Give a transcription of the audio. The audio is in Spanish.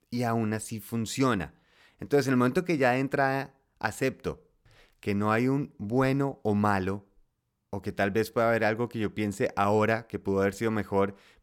y aún así funciona. Entonces, en el momento que ya entra acepto que no hay un bueno o malo. O que tal vez pueda haber algo que yo piense ahora que pudo haber sido mejor,